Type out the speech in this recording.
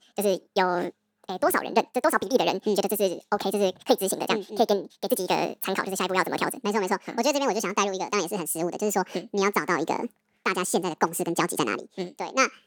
，就是有。多少人认？这多少比例的人觉得这是 OK，、嗯、这是可以执行的？这样、嗯嗯、可以给你给自己一个参考，就是下一步要怎么调整？没错，没错。嗯、我觉得这边我就想要带入一个，当然也是很实务的，就是说，嗯，你要找到一个大家现在的共识跟交集在哪里？嗯，对。那当